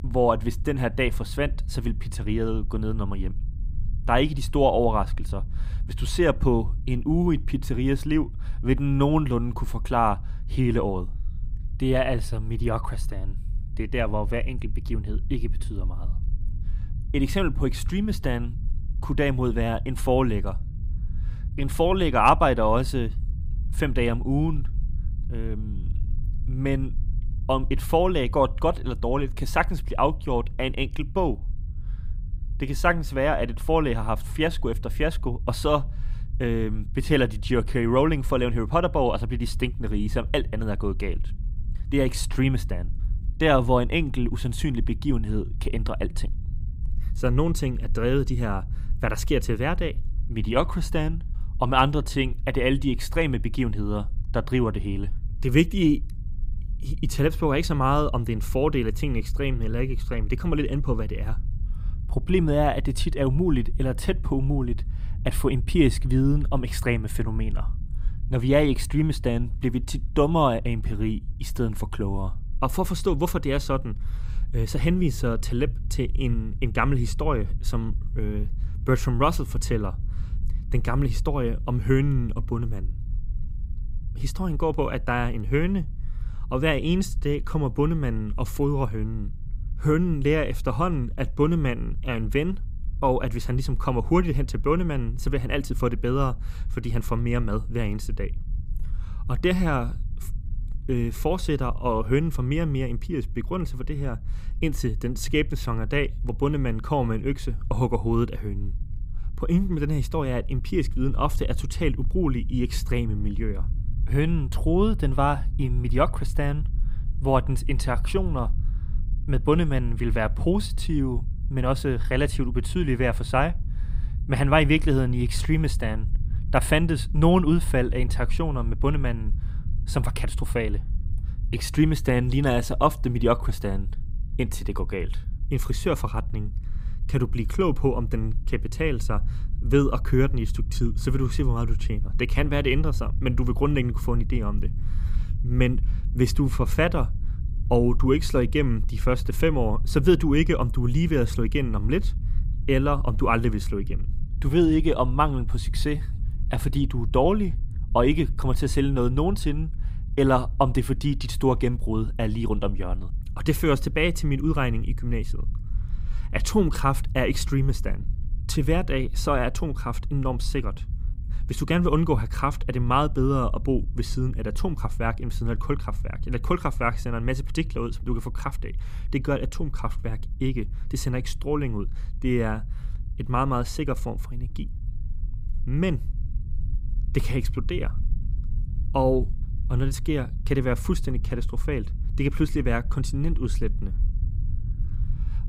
hvor at hvis den her dag forsvandt, så vil pizzeriet gå ned og hjem. Der er ikke de store overraskelser. Hvis du ser på en uge i et pizzerias liv, vil den nogenlunde kunne forklare hele året. Det er altså mediocre stand. Det er der, hvor hver enkelt begivenhed ikke betyder meget. Et eksempel på ekstreme stand kunne derimod være en forlægger. En forlægger arbejder også fem dage om ugen. Øh, men om et forlag går godt, godt eller dårligt, kan sagtens blive afgjort af en enkelt bog. Det kan sagtens være, at et forlæg har haft fiasko efter fiasko, og så øh, betaler de J.K. Rowling for at lave en Harry potter book, og så bliver de stinkende rige, som alt andet er gået galt. Det er stand, Der, hvor en enkelt usandsynlig begivenhed kan ændre alting. Så nogle ting er drevet de her, hvad der sker til hverdag, mediocristan, og med andre ting er det alle de ekstreme begivenheder, der driver det hele. Det vigtige i, i er ikke så meget, om det er en fordel, at tingene er ekstreme eller ikke ekstreme. Det kommer lidt an på, hvad det er. Problemet er, at det tit er umuligt eller tæt på umuligt at få empirisk viden om ekstreme fænomener. Når vi er i ekstreme stand, bliver vi tit dummere af empiri i stedet for klogere. Og for at forstå, hvorfor det er sådan, øh, så henviser Taleb til en, en gammel historie, som øh, Bertram Russell fortæller. Den gamle historie om hønen og bondemanden. Historien går på, at der er en høne, og hver eneste dag kommer bondemanden og fodrer hønnen. Hønnen lærer efterhånden, at bundemanden er en ven, og at hvis han ligesom kommer hurtigt hen til bundemanden, så vil han altid få det bedre, fordi han får mere mad hver eneste dag. Og det her øh, fortsætter, og hønnen får mere og mere empirisk begrundelse for det her, indtil den skæbne dag, hvor bundemanden kommer med en økse og hugger hovedet af hønnen. Pointen med den her historie er, at empirisk viden ofte er totalt ubrugelig i ekstreme miljøer. Hønnen troede, den var i en stand, hvor dens interaktioner, med bondemanden ville være positiv, men også relativt ubetydelig hver for sig. Men han var i virkeligheden i stand. Der fandtes nogen udfald af interaktioner med bondemanden, som var katastrofale. Extreme stand ligner altså ofte mediokristanen, indtil det går galt. En frisørforretning, kan du blive klog på, om den kan betale sig ved at køre den i et stykke tid, så vil du se, hvor meget du tjener. Det kan være, det ændrer sig, men du vil grundlæggende kunne få en idé om det. Men hvis du forfatter og du ikke slår igennem de første fem år, så ved du ikke, om du er lige ved at slå igennem om lidt, eller om du aldrig vil slå igennem. Du ved ikke, om manglen på succes er, fordi du er dårlig, og ikke kommer til at sælge noget nogensinde, eller om det er, fordi dit store gennembrud er lige rundt om hjørnet. Og det fører os tilbage til min udregning i gymnasiet. Atomkraft er stand. Til hverdag så er atomkraft enormt sikkert. Hvis du gerne vil undgå at have kraft, er det meget bedre at bo ved siden af et atomkraftværk end ved siden af et koldkraftværk. Eller et koldkraftværk sender en masse partikler ud, som du kan få kraft af. Det gør et atomkraftværk ikke. Det sender ikke stråling ud. Det er et meget, meget sikker form for energi. Men det kan eksplodere. Og, og når det sker, kan det være fuldstændig katastrofalt. Det kan pludselig være kontinentudslættende.